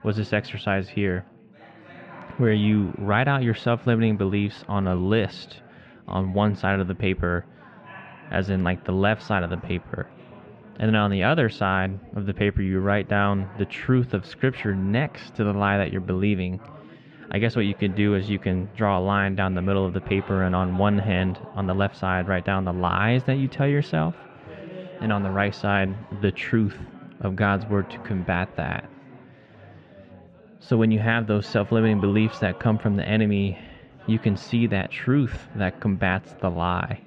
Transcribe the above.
was this exercise here, where you write out your self-limiting beliefs on a list on one side of the paper, as in like the left side of the paper, and then on the other side of the paper you write down the truth of Scripture next to the lie that you're believing. I guess what you could do is you can draw a line down the middle of the paper, and on one hand, on the left side, write down the lies that you tell yourself, and on the right side, the truth of God's word to combat that. So when you have those self limiting beliefs that come from the enemy, you can see that truth that combats the lie.